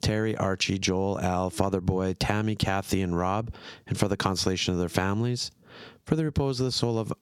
Terry, Archie, Joel, Al, Father Boy, Tammy, Kathy, and Rob, and for the consolation of their families, for the repose of the soul of